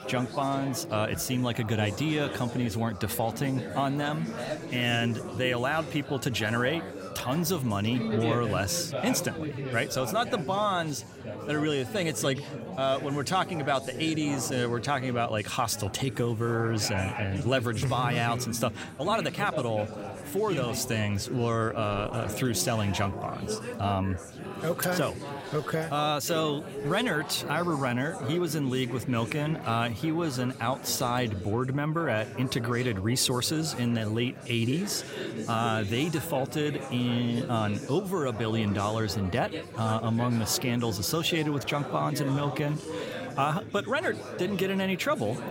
junk bonds uh, it seemed like a good idea companies weren't defaulting on them and they allowed people to generate tons of money more or less instantly right so it's not the bonds that are really the thing it's like uh, when we're talking about the 80s, uh, we're talking about like hostile takeovers and, and leveraged buyouts and stuff. A lot of the capital for those things were uh, uh, through selling junk bonds. Um, okay. So, okay. Uh, so, Rennert, Ira Rennert, he was in league with Milken. Uh, he was an outside board member at Integrated Resources in the late 80s. Uh, they defaulted in, on over a billion dollars in debt. Uh, among the scandals associated with junk bonds and Milken. Uh, but Rennert didn't get in any trouble